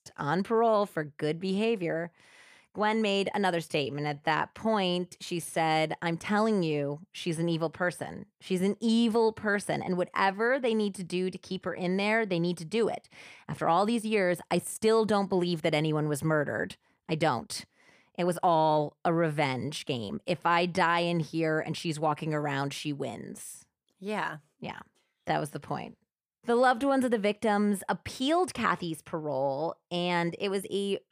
on parole for good behavior. Gwen made another statement at that point. She said, I'm telling you, she's an evil person. She's an evil person. And whatever they need to do to keep her in there, they need to do it. After all these years, I still don't believe that anyone was murdered. I don't. It was all a revenge game. If I die in here and she's walking around, she wins. Yeah. Yeah. That was the point. The loved ones of the victims appealed Kathy's parole, and it was a